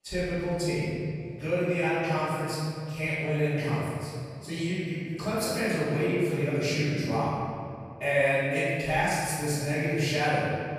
Typical team. Good in the out of conference, can't win in conference. See, you, you Clemson fans are waiting for the other shoe to drop. And it casts this negative shadow